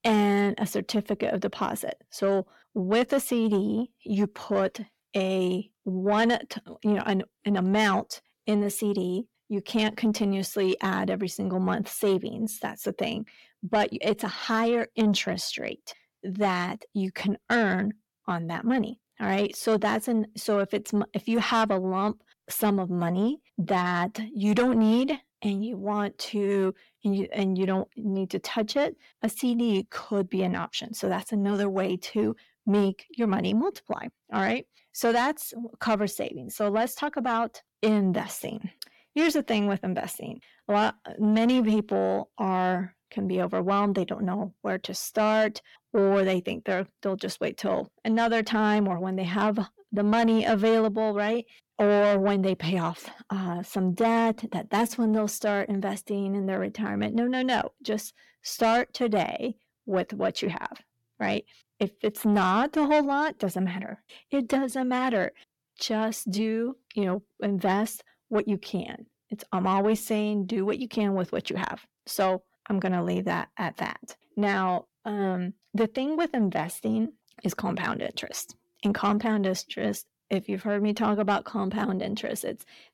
and a certificate of deposit so with a cd you put a one you know an, an amount in the cd you can't continuously add every single month savings that's the thing but it's a higher interest rate that you can earn on that money all right so that's an so if it's if you have a lump sum of money that you don't need and you want to and you, and you don't need to touch it a cd could be an option so that's another way to make your money multiply all right so that's cover savings so let's talk about investing here's the thing with investing a lot many people are can be overwhelmed they don't know where to start or they think they they'll just wait till another time or when they have the money available right or when they pay off uh, some debt that that's when they'll start investing in their retirement no no no just start today with what you have right if it's not a whole lot doesn't matter it doesn't matter. Just do, you know, invest what you can. It's I'm always saying do what you can with what you have. So I'm gonna leave that at that. Now, um, the thing with investing is compound interest. And compound interest, if you've heard me talk about compound interest, it's